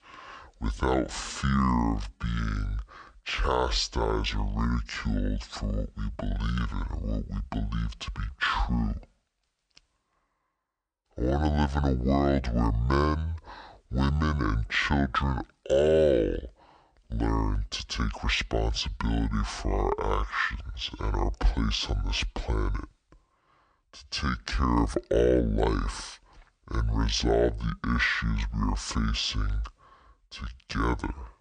without fear of being chastised or ridiculed for what we believe in or what we believe to be true. I want to live in a world where men, women, and children all learn to take responsibility for our actions and our place on this planet, to take care of all life and resolve the issues we are facing together.